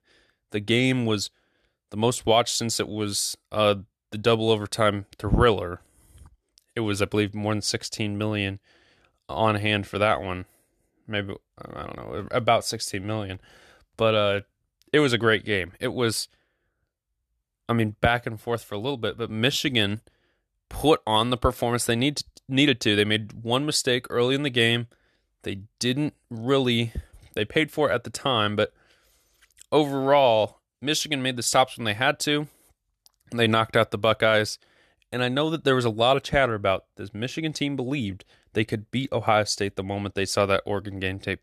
the game was the most watched since it was uh, the double overtime thriller. It was, I believe, more than 16 million on hand for that one. Maybe, I don't know, about 16 million. But uh, it was a great game. It was, I mean, back and forth for a little bit, but Michigan put on the performance they need to, needed to. They made one mistake early in the game. They didn't really, they paid for it at the time, but overall. Michigan made the stops when they had to. And they knocked out the Buckeyes, and I know that there was a lot of chatter about this Michigan team believed they could beat Ohio State the moment they saw that Oregon game